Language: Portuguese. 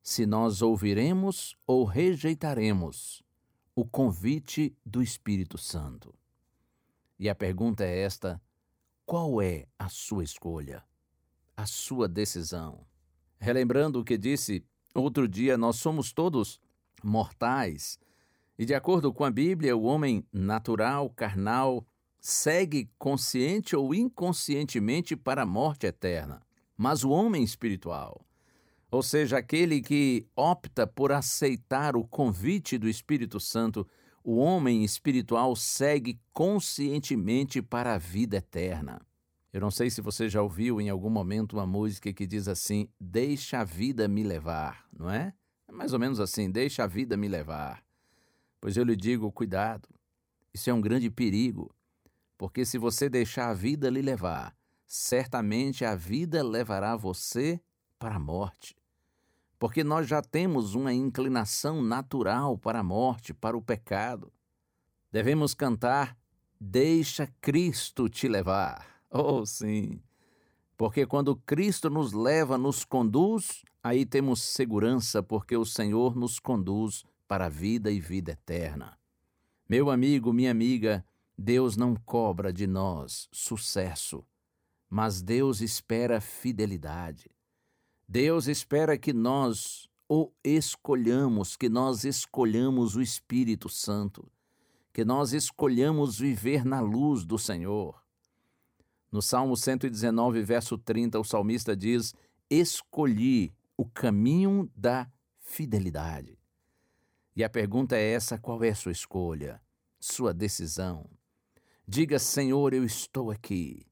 se nós ouviremos ou rejeitaremos o convite do Espírito Santo. E a pergunta é esta: qual é a sua escolha, a sua decisão? Relembrando o que disse outro dia, nós somos todos mortais, e de acordo com a Bíblia, o homem natural, carnal, segue consciente ou inconscientemente para a morte eterna. Mas o homem espiritual, ou seja, aquele que opta por aceitar o convite do Espírito Santo, o homem espiritual segue conscientemente para a vida eterna. Eu não sei se você já ouviu em algum momento uma música que diz assim: "Deixa a vida me levar", não é? é mais ou menos assim, "Deixa a vida me levar". Pois eu lhe digo, cuidado. Isso é um grande perigo. Porque se você deixar a vida lhe levar, Certamente a vida levará você para a morte, porque nós já temos uma inclinação natural para a morte, para o pecado. Devemos cantar: Deixa Cristo te levar. Oh, sim! Porque quando Cristo nos leva, nos conduz, aí temos segurança, porque o Senhor nos conduz para a vida e vida eterna. Meu amigo, minha amiga, Deus não cobra de nós sucesso. Mas Deus espera fidelidade. Deus espera que nós o escolhamos, que nós escolhamos o Espírito Santo, que nós escolhamos viver na luz do Senhor. No Salmo 119, verso 30, o salmista diz, escolhi o caminho da fidelidade. E a pergunta é essa, qual é a sua escolha, sua decisão? Diga, Senhor, eu estou aqui.